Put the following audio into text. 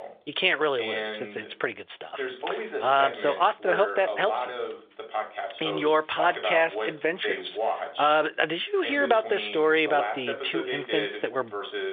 you can't really lose. It's it's pretty good stuff. Um, so Austin, I hope that helps you in your podcast adventures. Uh, did you hear about this story about the two infants that were